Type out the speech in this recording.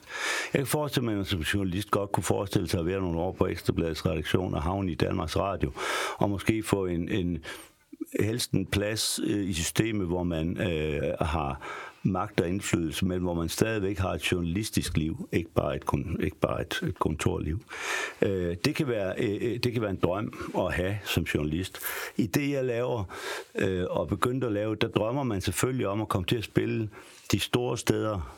Jeg kan forestille mig, at man som journalist godt kunne forestille sig at være nogle år på Ekstrabladets redaktion og havne i Danmarks Radio, og måske få en... en helst en plads øh, i systemet, hvor man øh, har magt og indflydelse, men hvor man stadigvæk har et journalistisk liv, ikke bare et ikke bare et, et kontorliv. Øh, det, kan være, øh, det kan være en drøm at have som journalist. I det, jeg laver øh, og begyndte at lave, der drømmer man selvfølgelig om at komme til at spille de store steder